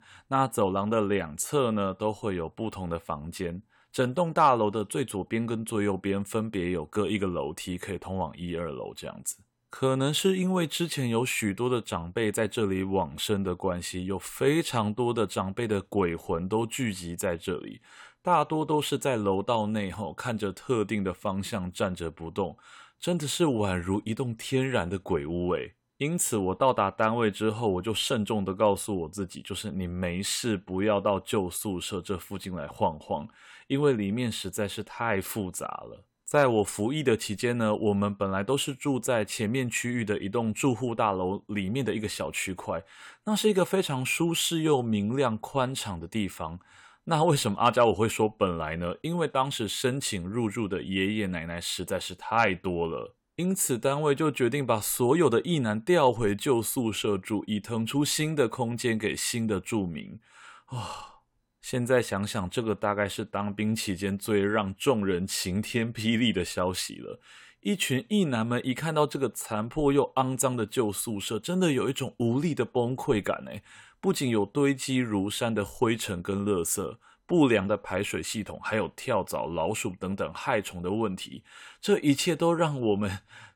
那走廊的两侧呢都会有不同的房间，整栋大楼的最左边跟最右边分别有各一个楼梯可以通往一二楼这样子。可能是因为之前有许多的长辈在这里往生的关系，有非常多的长辈的鬼魂都聚集在这里，大多都是在楼道内后看着特定的方向站着不动，真的是宛如一栋天然的鬼屋诶、欸。因此，我到达单位之后，我就慎重的告诉我自己，就是你没事不要到旧宿舍这附近来晃晃，因为里面实在是太复杂了。在我服役的期间呢，我们本来都是住在前面区域的一栋住户大楼里面的一个小区块，那是一个非常舒适又明亮、宽敞的地方。那为什么阿娇我会说本来呢？因为当时申请入住的爷爷奶奶实在是太多了，因此单位就决定把所有的役男调回旧宿舍住，以腾出新的空间给新的住民。现在想想，这个大概是当兵期间最让众人晴天霹雳的消息了。一群异男们一看到这个残破又肮脏的旧宿舍，真的有一种无力的崩溃感呢。不仅有堆积如山的灰尘跟垃圾，不良的排水系统，还有跳蚤、老鼠等等害虫的问题，这一切都让我们